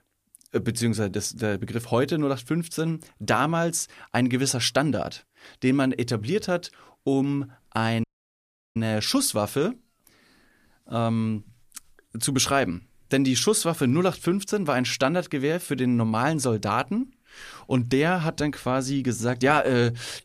äh, beziehungsweise das, der Begriff heute 0815, damals ein gewisser Standard, den man etabliert hat, um eine Schusswaffe ähm, zu beschreiben. Denn die Schusswaffe 0815 war ein Standardgewehr für den normalen Soldaten. Und der hat dann quasi gesagt, ja, äh,